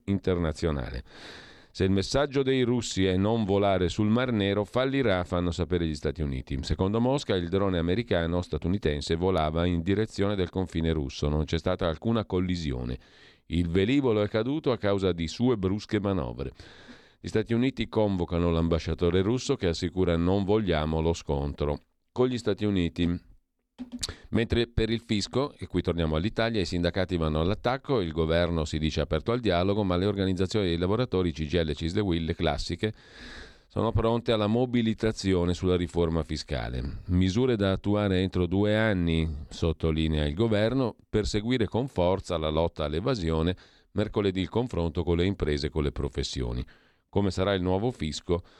internazionale se il messaggio dei russi è non volare sul Mar Nero, fallirà, fanno sapere gli Stati Uniti. Secondo Mosca, il drone americano statunitense volava in direzione del confine russo. Non c'è stata alcuna collisione. Il velivolo è caduto a causa di sue brusche manovre. Gli Stati Uniti convocano l'ambasciatore russo che assicura non vogliamo lo scontro con gli Stati Uniti. Mentre per il fisco, e qui torniamo all'Italia, i sindacati vanno all'attacco, il governo si dice aperto al dialogo, ma le organizzazioni dei lavoratori CGL e Cislewill classiche sono pronte alla mobilitazione sulla riforma fiscale. Misure da attuare entro due anni, sottolinea il governo, per seguire con forza la lotta all'evasione, mercoledì il confronto con le imprese e con le professioni. Come sarà il nuovo fisco?